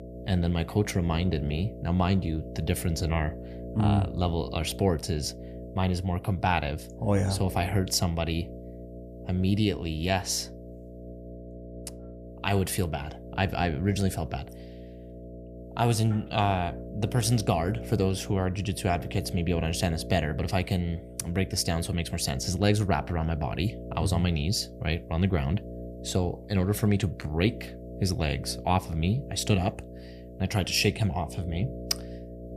and then my coach reminded me. Now mind you, the difference in our mm. uh, level our sports is mine is more combative. Oh yeah. So if I hurt somebody, immediately yes, I would feel bad. I I originally felt bad. I was in uh, the person's guard. For those who are jiu-jitsu advocates, maybe I would understand this better. But if I can break this down so it makes more sense. His legs were wrapped around my body. I was on my knees, right, on the ground. So in order for me to break his legs off of me, I stood up. And I tried to shake him off of me.